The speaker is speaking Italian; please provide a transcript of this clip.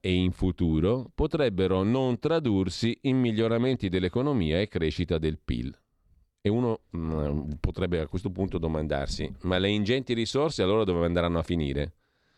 e in futuro potrebbero non tradursi in miglioramenti dell'economia e crescita del PIL. E uno mh, potrebbe a questo punto domandarsi, ma le ingenti risorse allora dove andranno a finire?